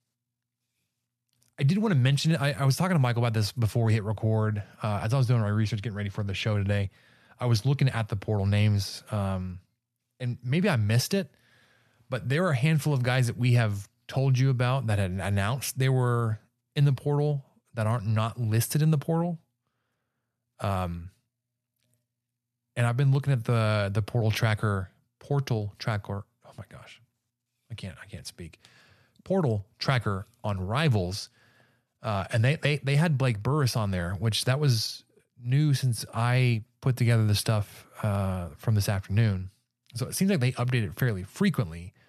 I did want to mention it. I, I was talking to Michael about this before we hit record. Uh, as I was doing my research getting ready for the show today, I was looking at the portal names, um, and maybe I missed it, but there are a handful of guys that we have told you about that had announced they were in the portal that aren't not listed in the portal. Um, and I've been looking at the the portal tracker, portal tracker. Oh my gosh, I can't I can't speak. Portal tracker on rivals. Uh, and they, they, they had Blake Burris on there, which that was new since I put together the stuff uh, from this afternoon. So it seems like they updated fairly frequently,